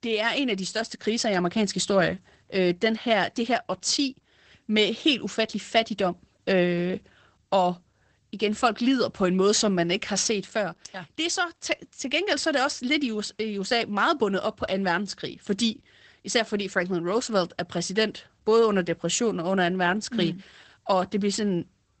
det er en af de største kriser i amerikansk historie. Den her, det her årti med helt ufattelig fattigdom, Øh, og igen, folk lider på en måde, som man ikke har set før. Ja. Det er så, t- til gengæld så er det også lidt i USA meget bundet op på 2. verdenskrig, fordi, især fordi Franklin Roosevelt er præsident, både under depressionen og under 2. verdenskrig, mm. og det bliver sådan,